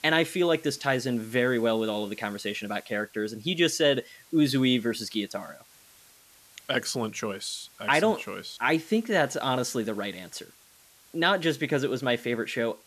and I feel like this ties in very well with all of the conversation about characters. And he just said Uzui versus Guizhao. Excellent choice. Excellent I don't choice. I think that's honestly the right answer. Not just because it was my favorite show.